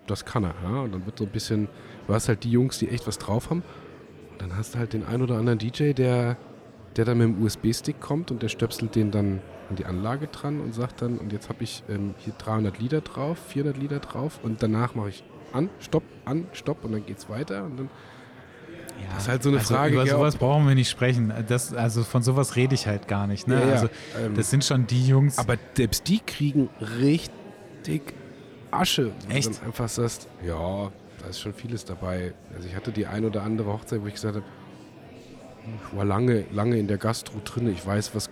das kann er, ja. Ne? Und dann wird so ein bisschen, du hast halt die Jungs, die echt was drauf haben. Dann hast du halt den ein oder anderen DJ, der, der dann mit dem USB-Stick kommt und der stöpselt den dann an die Anlage dran und sagt dann: Und jetzt habe ich ähm, hier 300 Liter drauf, 400 Liter drauf und danach mache ich an, stopp, an, stopp und dann geht es weiter. Und dann ja, das ist halt so eine also Frage. Über glaub, sowas ob, brauchen wir nicht sprechen. Das, also von sowas rede ich halt gar nicht. Ne? Ja, also, ja, ähm, das sind schon die Jungs. Aber Dipps, die kriegen richtig Asche, wo echt? Du dann einfach sagst: Ja. Da ist schon vieles dabei. Also, ich hatte die ein oder andere Hochzeit, wo ich gesagt habe, ich war lange, lange in der Gastro drin. Ich weiß, was